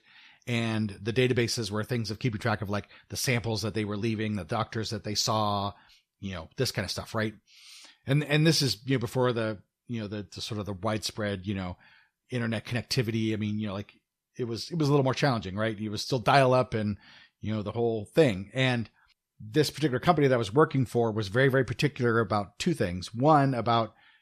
and the databases were things of keeping track of like the samples that they were leaving the doctors that they saw you know this kind of stuff right and and this is you know before the you know the, the sort of the widespread you know internet connectivity i mean you know like it was it was a little more challenging right you would still dial up and you know the whole thing and this particular company that i was working for was very very particular about two things one about